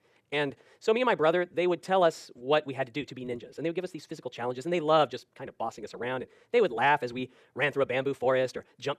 and so me and my brother they would tell us what we had to do to be ninjas and they would give us these physical challenges and they loved just kind of bossing us around and they would laugh as we ran through a bamboo forest or